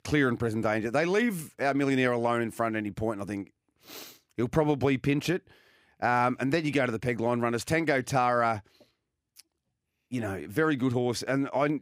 clear and present danger. They leave our millionaire alone in front at any point, and I think he'll probably pinch it. Um, and then you go to the peg line runners, Tango Tara. You know, very good horse, and I,